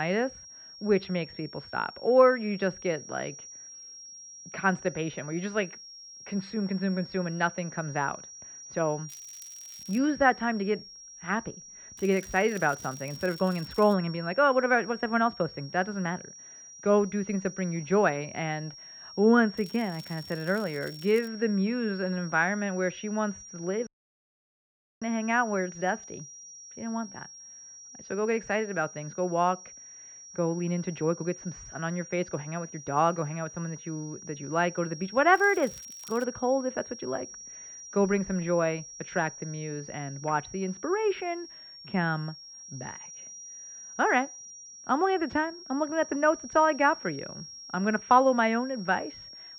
which makes people stop or you just get like constipation where you just like consume consume consume and nothing comes out so Use that time to get happy, to get excited about something, instead of going and scrolling and being like, Oh, what I, what's everyone else posting? That doesn't matter. Go do things that bring you joy. And once again, I kinda said it earlier, give the muse an environment where she wants to live trying to hang out where it's dusty. She didn't want that. So go get excited about things. Go walk, go lean into joy, go get some sun on your face, go hang out with your dog, go hang out with someone that you that you like, go to the beach, whatever it is. Go to the cold if that's what you like go bring some joy attract the muse and watch the inspiration come back alright i'm only at the time i'm looking at the notes that's all i got for you i'm gonna follow my own advice